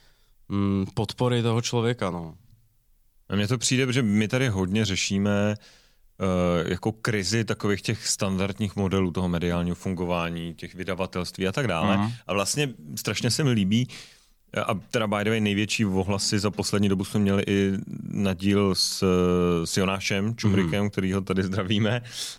mm, podpory toho člověka. No. A Mně to přijde, že my tady hodně řešíme uh, jako krizi takových těch standardních modelů, toho mediálního fungování, těch vydavatelství a tak dále. A vlastně strašně se mi líbí. A teda by the way, největší ohlasy za poslední dobu jsme měli i na díl s, s Jonášem Čubrikem, mm. který ho tady zdravíme,